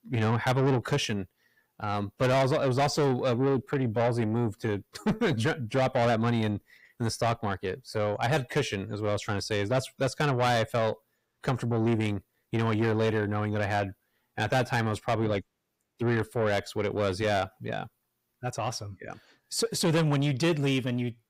you know, have a little cushion. Um, but it was, it was also a really pretty ballsy move to drop all that money in in the stock market. So I had cushion is what I was trying to say is that's, that's kind of why I felt comfortable leaving, you know, a year later, knowing that I had, and at that time, I was probably like, three or four X what it was. Yeah. Yeah. That's awesome. Yeah. So, so then when you did leave and you,